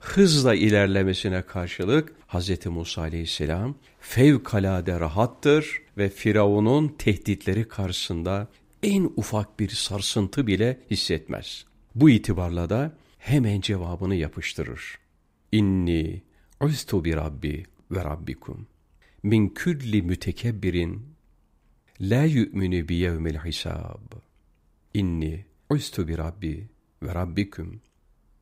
hızla ilerlemesine karşılık Hz. Musa aleyhisselam fevkalade rahattır ve Firavun'un tehditleri karşısında en ufak bir sarsıntı bile hissetmez. Bu itibarla da hemen cevabını yapıştırır. İnni uztu bi rabbi ve rabbikum min kulli mutekebbirin la yu'minu bi yevmil hisab inni ustu bi rabbi ve rabbikum